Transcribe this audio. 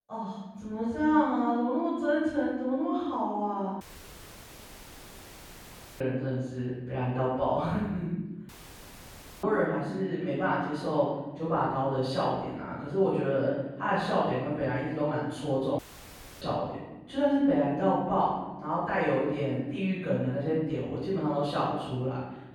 得哦，怎么这样啊？怎么那么真诚？怎么那么好啊？人真的是北兰到爆。人还是没办法接受九把刀的笑点呐、啊，可是我觉得他的笑点跟北兰一直都蛮戳中笑点，就算是北兰到爆，然后带有一点地域梗的那些点，我基本上都笑了出来